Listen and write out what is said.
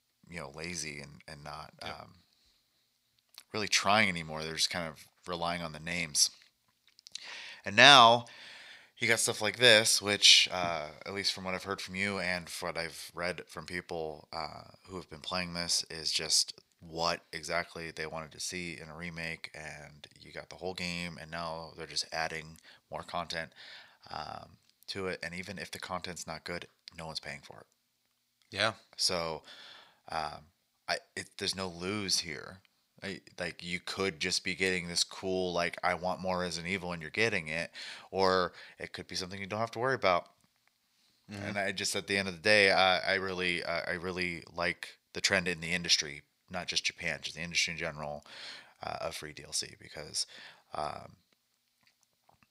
you know, lazy and, and not yeah. um, really trying anymore. They're just kind of relying on the names. And now you got stuff like this, which, uh, at least from what I've heard from you and from what I've read from people uh, who have been playing this, is just what exactly they wanted to see in a remake. And you got the whole game, and now they're just adding more content um to it and even if the content's not good no one's paying for it. Yeah. So um I it there's no lose here. I, like you could just be getting this cool like I want more as an evil and you're getting it or it could be something you don't have to worry about. Mm-hmm. And I just at the end of the day I I really I really like the trend in the industry, not just Japan, just the industry in general uh, of free DLC because um